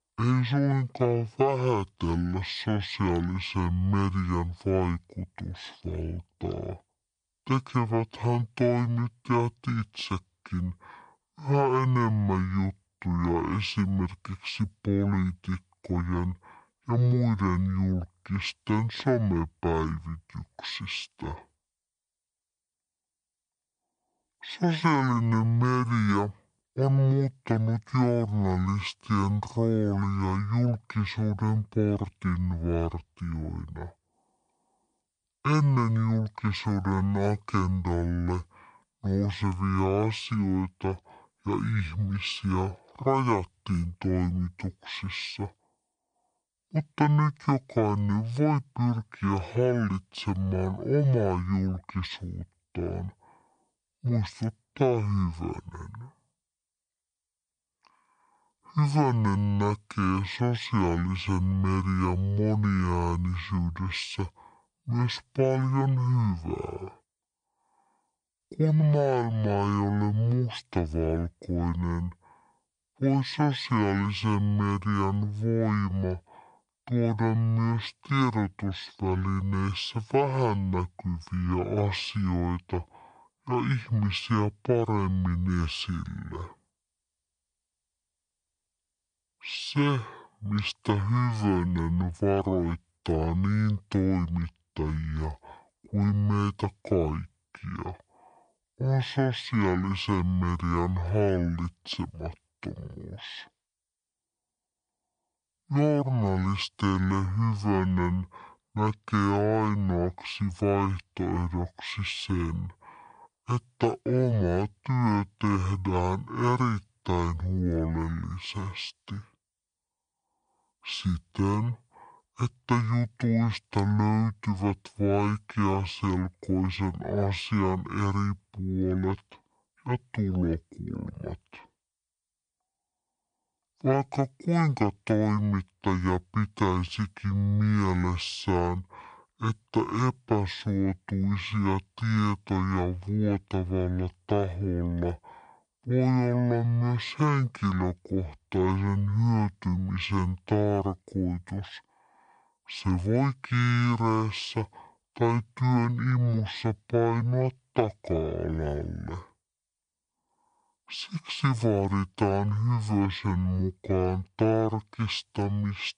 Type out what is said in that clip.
ei suinkaan vähätellä sosiaalisen median vaikutusvaltaa, tekevät hän toimittajat itsekin yhä enemmän juttuja esimerkiksi poliitikkojen ja muiden julkisten somepäivityksistä. Sosiaalinen media on muuttanut journalistien roolia julkisuuden portinvartijoina. Ennen julkisuuden agendalle nousevia asioita ja ihmisiä rajattiin toimituksissa, mutta nyt jokainen voi pyrkiä hallitsemaan omaa julkisuuttaan, muistuttaa Hyvänen. Hyvänen näkee sosiaalisen median moniäänisyydessä myös paljon hyvää. Kun maailma ei ole mustavalkoinen, voi sosiaalisen median voima tuoda myös tiedotusvälineissä vähän näkyviä asioita ja ihmisiä paremmin esille. Se, mistä hyvönen varoittaa niin toimittajia kuin meitä kaikkia, on sosiaalisen median hallitsemattomuus. Journalisteille hyvönen näkee ainoaksi vaihtoehdoksi sen, että oma työ tehdään erittäin huolellisesti siten, että jutuista löytyvät vaikeaselkoisen asian eri puolet ja tulokulmat. Vaikka kuinka toimittaja pitäisikin mielessään, että epäsuotuisia tietoja vuotavalla taholla voi olla myös henkilökohtaisen hyötymisen tarkoitus, se voi kiireessä tai työn imussa painua taka-alalle. Siksi vaaditaan hyvösen mukaan